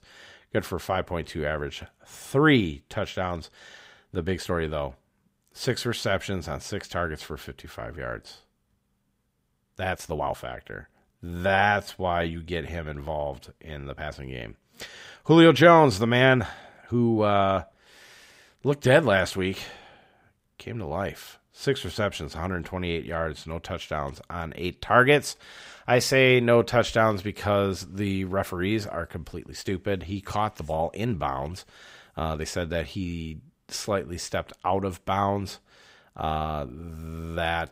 Good for 5.2 average, three touchdowns. The big story, though, six receptions on six targets for 55 yards. That's the wow factor. That's why you get him involved in the passing game. Julio Jones, the man who uh, looked dead last week, came to life. Six receptions, 128 yards, no touchdowns on eight targets. I say no touchdowns because the referees are completely stupid. He caught the ball in bounds. Uh, they said that he slightly stepped out of bounds. Uh,